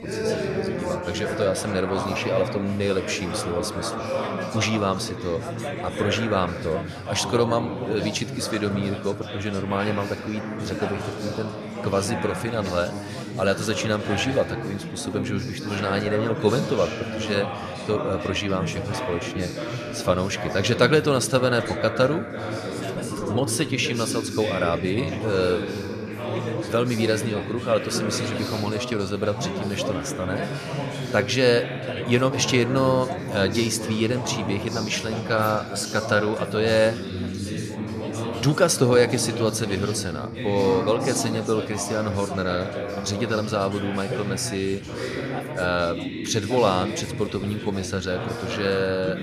sezony zbývá. Takže o to já jsem nervoznější, ale v tom nejlepším slova smyslu. Užívám si to a prožívám to. Až skoro mám výčitky svědomí, protože normálně mám takový, řekl bych, takový ten kvazi profi na dle, ale já to začínám prožívat takovým způsobem, že už bych to možná ani neměl komentovat, protože to prožívám všechno společně s fanoušky. Takže takhle je to nastavené po Kataru. Moc se těším na Saudskou Arábii velmi výrazný okruh, ale to si myslím, že bychom mohli ještě rozebrat předtím, než to nastane. Takže jenom ještě jedno dějství, jeden příběh, jedna myšlenka z Kataru a to je důkaz toho, jak je situace vyhrocena. Po velké ceně byl Christian Horner, ředitelem závodu Michael Messi, Předvolán před sportovním komisaře, protože